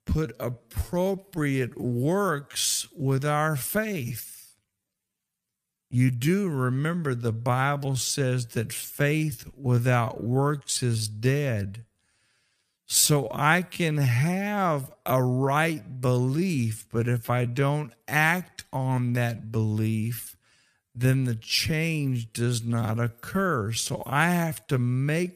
put appropriate works with our faith. You do remember the Bible says that faith without works is dead. So I can have a right belief, but if I don't act on that belief, then the change does not occur. So I have to